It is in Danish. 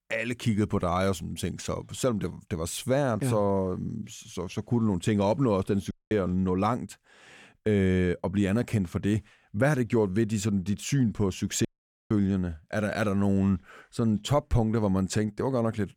alle kiggede på dig og sådan nogle Så selvom det, det var svært, ja. så, så, så kunne du nogle ting opnå også den succes og nå langt øh, og blive anerkendt for det. Hvad har det gjort ved de, sådan, dit syn på succes efterfølgende? Er der, er der nogle sådan, toppunkter, hvor man tænkte, det var godt nok lidt